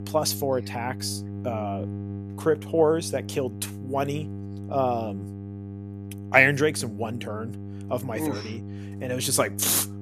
plus four attacks. Uh, Crypt horrors that killed twenty um, iron drakes in one turn. Of my Ugh. 30 and it was just like